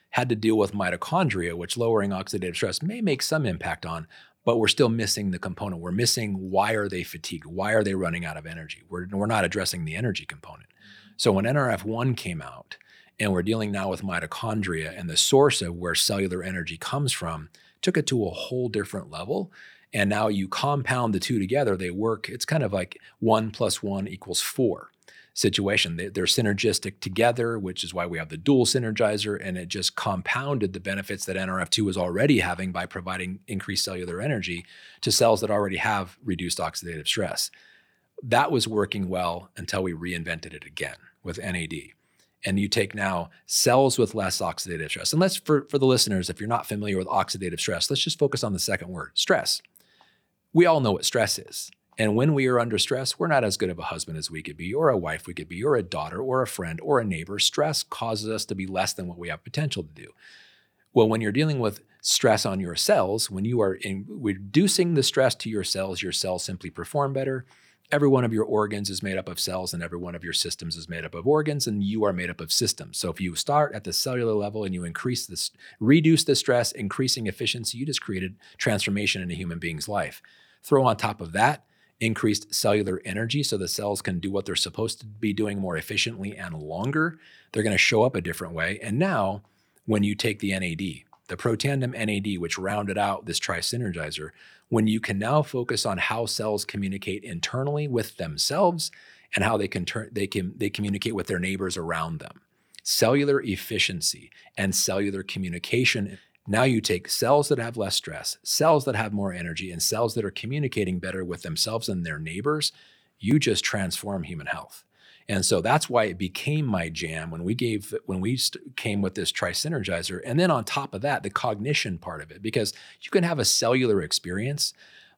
had to deal with mitochondria which lowering oxidative stress may make some impact on but we're still missing the component we're missing why are they fatigued why are they running out of energy we're, we're not addressing the energy component so when nrf1 came out and we're dealing now with mitochondria and the source of where cellular energy comes from took it to a whole different level and now you compound the two together they work it's kind of like one plus one equals four Situation. They, they're synergistic together, which is why we have the dual synergizer. And it just compounded the benefits that NRF2 was already having by providing increased cellular energy to cells that already have reduced oxidative stress. That was working well until we reinvented it again with NAD. And you take now cells with less oxidative stress. And let's, for, for the listeners, if you're not familiar with oxidative stress, let's just focus on the second word stress. We all know what stress is. And when we are under stress, we're not as good of a husband as we could be, or a wife we could be, or a daughter, or a friend, or a neighbor. Stress causes us to be less than what we have potential to do. Well, when you're dealing with stress on your cells, when you are in reducing the stress to your cells, your cells simply perform better. Every one of your organs is made up of cells, and every one of your systems is made up of organs, and you are made up of systems. So if you start at the cellular level and you increase this, reduce the stress, increasing efficiency, you just created transformation in a human being's life. Throw on top of that. Increased cellular energy, so the cells can do what they're supposed to be doing more efficiently and longer. They're going to show up a different way. And now, when you take the NAD, the ProTandem NAD, which rounded out this tri-synergizer, when you can now focus on how cells communicate internally with themselves and how they can turn, they can they communicate with their neighbors around them. Cellular efficiency and cellular communication now you take cells that have less stress cells that have more energy and cells that are communicating better with themselves and their neighbors you just transform human health and so that's why it became my jam when we gave when we st- came with this tri synergizer and then on top of that the cognition part of it because you can have a cellular experience